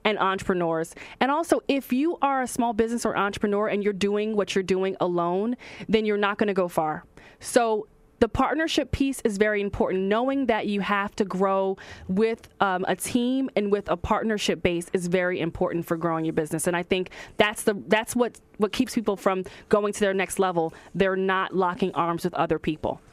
and entrepreneurs. And also, if you are a small business or entrepreneur and you're doing what you're doing alone, then you're not going to go far. So the partnership piece is very important. Knowing that you have to grow with um, a team and with a partnership base is very important for growing your business. And I think that's the that's what what keeps people from going to their next level. They're not locking arms with other people.